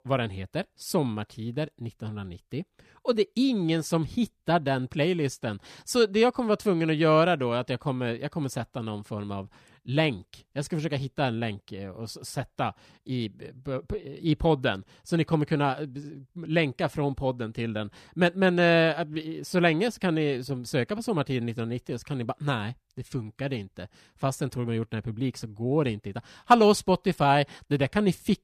vad den heter, Sommartider 1990, och det är ingen som hittar den playlisten. Så det jag kommer vara tvungen att göra då är att jag kommer, jag kommer sätta någon form av länk. Jag ska försöka hitta en länk och sätta i, i podden, så ni kommer kunna länka från podden till den. Men, men så länge så kan ni söka på Sommartider 1990, så kan ni bara, nej, det funkade inte. fast den tror man gjort den här publik så går det inte Hallå Spotify, det där kan ni